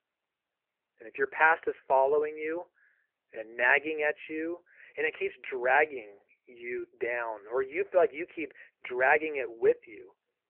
and if your past is following you and nagging at you and it keeps dragging you down or you feel like you keep dragging it with you